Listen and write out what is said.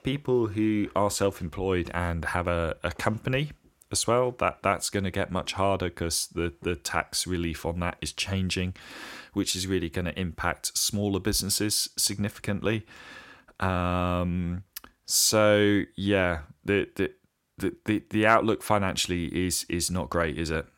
people who are self-employed and have a, a company as well that that's going to get much harder because the, the tax relief on that is changing, which is really going to impact smaller businesses significantly. Um, so yeah, the, the, the, the, the outlook financially is is not great, is it,